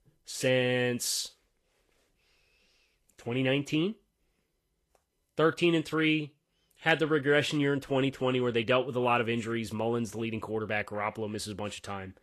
2019 13 and three. Had the regression year in twenty twenty where they dealt with a lot of injuries. Mullins, the leading quarterback, Garoppolo misses a bunch of time.